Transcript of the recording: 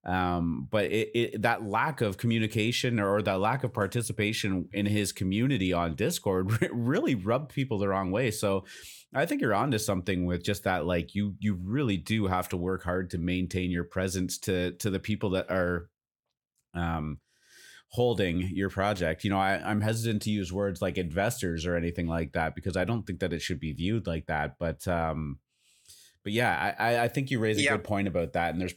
um but it, it that lack of communication or, or that lack of participation in his community on discord really rubbed people the wrong way so i think you're onto something with just that like you you really do have to work hard to maintain your presence to to the people that are um holding your project you know i i'm hesitant to use words like investors or anything like that because i don't think that it should be viewed like that but um but yeah I, I think you raise a yep. good point about that and there's